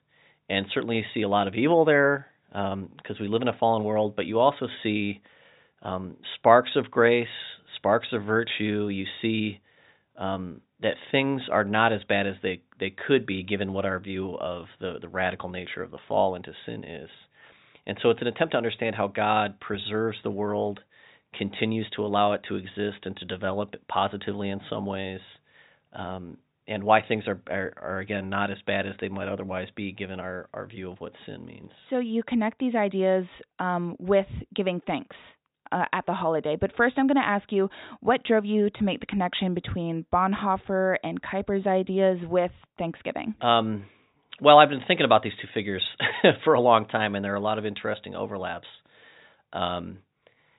and certainly you see a lot of evil there because um, we live in a fallen world. But you also see um, sparks of grace, sparks of virtue. You see um, that things are not as bad as they. could they could be given what our view of the, the radical nature of the fall into sin is. And so it's an attempt to understand how God preserves the world, continues to allow it to exist and to develop it positively in some ways, um, and why things are, are, are, again, not as bad as they might otherwise be given our, our view of what sin means. So you connect these ideas um, with giving thanks. Uh, at the holiday. But first, I'm going to ask you what drove you to make the connection between Bonhoeffer and Kuyper's ideas with Thanksgiving? Um, well, I've been thinking about these two figures for a long time, and there are a lot of interesting overlaps. Um,